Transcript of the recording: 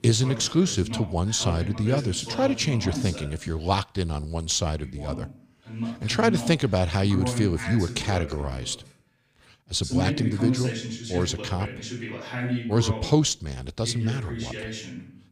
isn't exclusive to one side or the other. So try to change your thinking if you're locked in on one side or the other. And try to think about how you would feel if you were categorized as a black individual or as a cop or as a postman. It doesn't matter what.